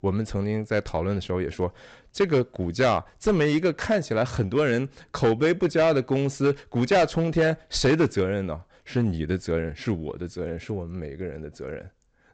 我们曾经在讨论的时候也说，这个股价这么一个看起来很多人口碑不佳的公司，股价冲天，谁的责任呢？是你的责任，是我的责任，是我们每个人的责任。